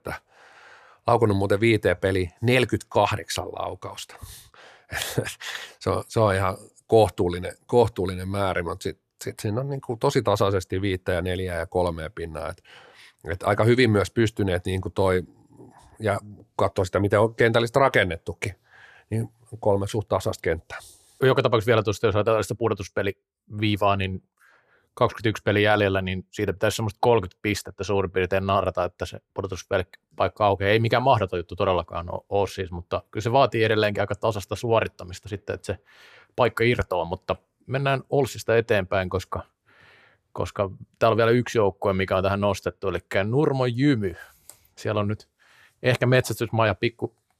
Laukunut muuten viiteen peli 48 laukausta. se, on, se, on, ihan kohtuullinen, kohtuullinen määrä, mutta sit, sit siinä on niin tosi tasaisesti viittä ja neljää ja kolmea pinnaa. Et, et aika hyvin myös pystyneet niin toi, ja katsoa sitä, miten on kentällistä rakennettukin, niin kolme suhtaa kenttää. Joka tapauksessa vielä tuosta, jos ajatellaan sitä niin 21 peli jäljellä, niin siitä pitäisi semmoista 30 pistettä että suurin piirtein narrata, että se pudotuspelipaikka aukeaa. Ei mikään mahdoton juttu todellakaan ole, ole siis, mutta kyllä se vaatii edelleenkin aika tasasta suorittamista sitten, että se paikka irtoaa, mutta mennään Olsista eteenpäin, koska, koska täällä on vielä yksi joukkue, mikä on tähän nostettu, eli Nurmo Jymy. Siellä on nyt ehkä metsästysmaja pikku,